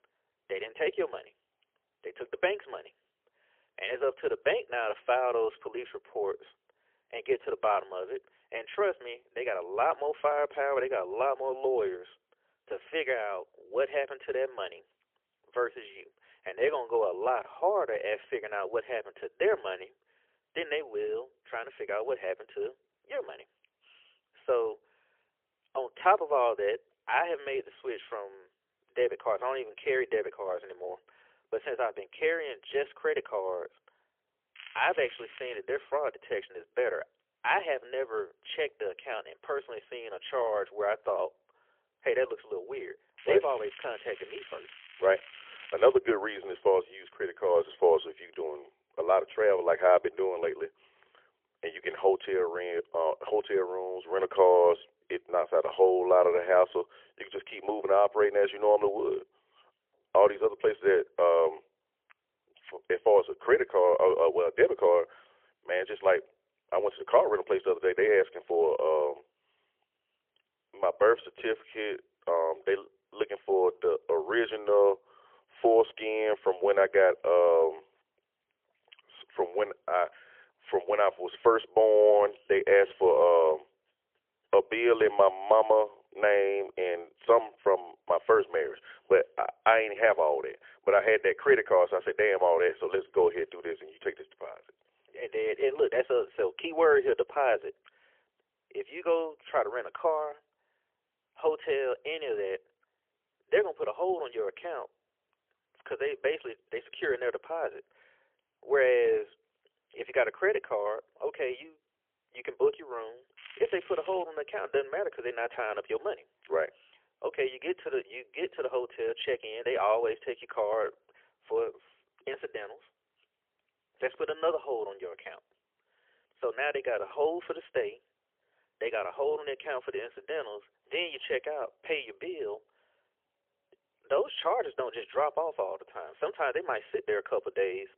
they didn't take your money. They took the bank's money. And it's up to the bank now to file those police reports and get to the bottom of it. And trust me, they got a lot more firepower. They got a lot more lawyers to figure out what happened to that money versus you. And they're gonna go a lot harder at figuring out what happened to their money than they will trying to figure out what happened to your money. So, on top of all that, I have made the switch from debit cards. I don't even carry debit cards anymore. But since I've been carrying just credit cards, I've actually seen that their fraud detection is better i have never checked the account and personally seen a charge where i thought hey that looks a little weird right. they've always contacted me first right another good reason as far as you use credit cards as far as if you're doing a lot of travel like how i've been doing lately and you can hotel rent uh, hotel rooms rental cars it knocks out a whole lot of the hassle you can just keep moving and operating as you normally would all these other places that um for, as far as a credit card or uh, uh, well a debit card man it's just like I went to the car rental place the other day. They asking for um, my birth certificate. Um, they looking for the original foreskin from when I got um, from when I from when I was first born. They asked for um, a bill in my mama name and some from my first marriage. But I, I ain't have all that. But I had that credit card, so I said, damn all that. So let's go ahead and do this and you take this deposit. And, they, and look that's a so keyword here deposit if you go try to rent a car hotel any of that they're going to put a hold on your account cuz they basically they securing their deposit whereas if you got a credit card okay you you can book your room if they put a hold on the account it doesn't matter cuz they're not tying up your money right okay you get to the you get to the hotel check in they always take your card for, for incidentals Let's put another hold on your account. So now they got a hold for the stay, they got a hold on the account for the incidentals. Then you check out, pay your bill. Those charges don't just drop off all the time. Sometimes they might sit there a couple of days.